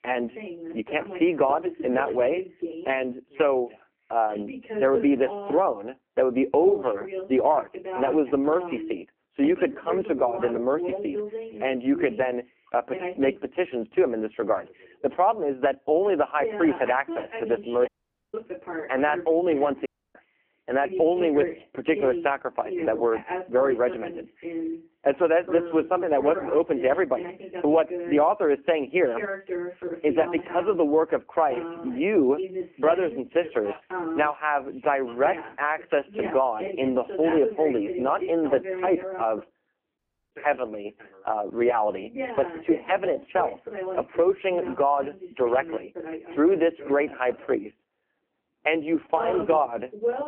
and you can't see God in that way. And so um, there would be this throne that would be over the ark and that was the mercy seat so you could come to God in the mercy seat and you could then uh, put- make petitions to him in this regard the problem is that only the high priest had access to this mercy and that only once a and that only with particular sacrifices that were very regimented and so that this was something that wasn't open to everybody but what the author is saying here is that because of the work of Christ you brothers and sisters now have direct access to God in the holy of holies not in the type of heavenly uh, reality but to heaven itself approaching God directly through this great high priest and you find God